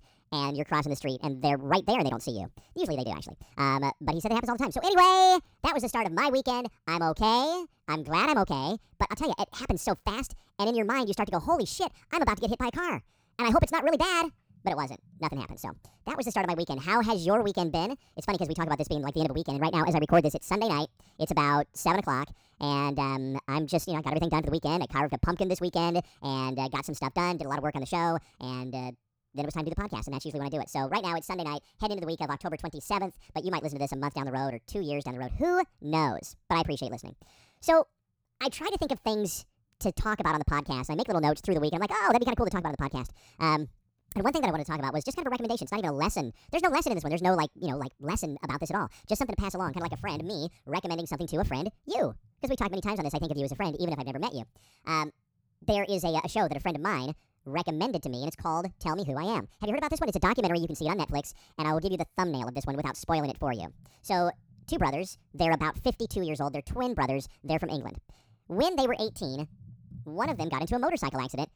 and you're crossing the street and they're right there and they don't see you. Usually they do, actually. Um, but he said that happens all the time. So, anyway, that was the start of my weekend. I'm okay. I'm glad I'm okay. But I'll tell you, it happens so fast. And in your mind, you start to go, holy shit, I'm about to get hit by a car. And I hope it's not really bad but it wasn't nothing happened so that was the start of my weekend how has your weekend been it's funny because we talk about this being like the end of a weekend and right now as i record this it's sunday night it's about seven o'clock and um, i'm just you know i got everything done for the weekend i carved a pumpkin this weekend and uh, got some stuff done did a lot of work on the show and uh, Then it was time to do the podcast. And that's usually when I do it. So right now it's Sunday night, heading into the week of October 27th. But you might listen to this a month down the road or two years down the road. Who knows? But I appreciate listening. So I try to think of things to talk about on the podcast. And I make little notes through the week. And I'm like, oh, that'd be kind of cool to talk about on the podcast. Um, and one thing that I wanted to talk about was just kind of a recommendation. It's not even a lesson. There's no lesson in this one. There's no like you know like lesson about this at all. Just something to pass along, kind of like a friend me recommending something to a friend you. Because we've talked many times on this, I think of you as a friend, even if I've never met you. Um, there is a a show that a friend of mine. Recommended to me, and it's called Tell Me Who I Am. Have you heard about this one? It's a documentary. You can see it on Netflix, and I will give you the thumbnail of this one without spoiling it for you. So, two brothers, they're about 52 years old. They're twin brothers. They're from England. When they were 18, one of them got into a motorcycle accident,